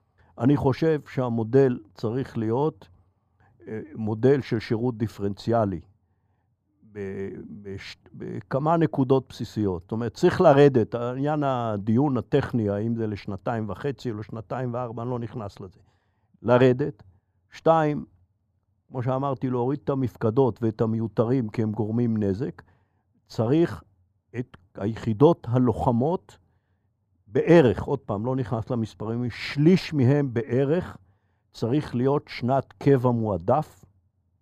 אני חושב שהמודל צריך להיות מודל של שירות דיפרנציאלי בכמה נקודות בסיסיות. זאת אומרת, צריך לרדת, העניין הדיון הטכני, האם זה לשנתיים וחצי, או לשנתיים וארבע, אני לא נכנס לזה, לרדת. שתיים, כמו שאמרתי, להוריד את המפקדות ואת המיותרים כי הם גורמים נזק. צריך את היחידות הלוחמות בערך, עוד פעם, לא נכנס למספרים, שליש מהם בערך צריך להיות שנת קבע מועדף,